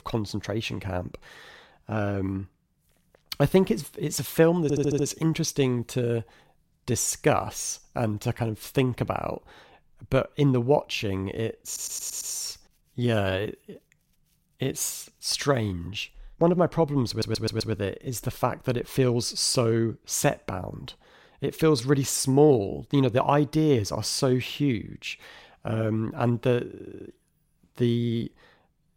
concentration camp. Um I think it's it's a film that's interesting to discuss and to kind of think about, but in the watching it's yeah, it's strange. One of my problems with it is the fact that it feels so set bound. It feels really small. You know, the ideas are so huge, um, and the the